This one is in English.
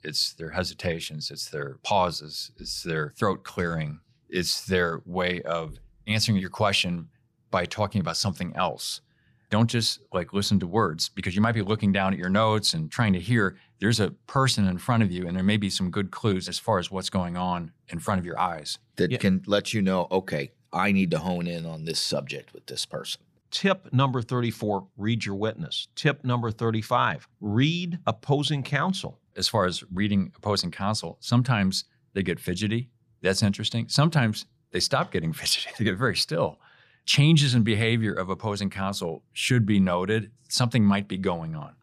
It's their hesitations, it's their pauses, it's their throat clearing, it's their way of answering your question by talking about something else. Don't just like listen to words because you might be looking down at your notes and trying to hear there's a person in front of you and there may be some good clues as far as what's going on in front of your eyes that yeah. can let you know, okay, I need to hone in on this subject with this person. Tip number 34, read your witness. Tip number 35, read opposing counsel. As far as reading opposing counsel, sometimes they get fidgety. That's interesting. Sometimes they stop getting fidgety, they get very still. Changes in behavior of opposing counsel should be noted. Something might be going on.